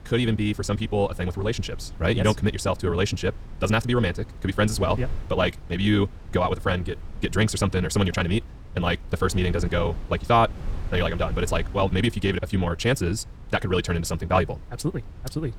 could even be for some people, a thing with relationships, right? Yes. You don't commit yourself to a relationship. Doesn't have to be romantic. Could be friends as well, yeah. but like maybe you go out with a friend, get, get drinks or something, or someone you're trying to meet and like the first meeting doesn't go like you thought. And You're like, I'm done, but it's like, well, maybe if you gave it a few more chances, that could really turn into something valuable. Absolutely, absolutely.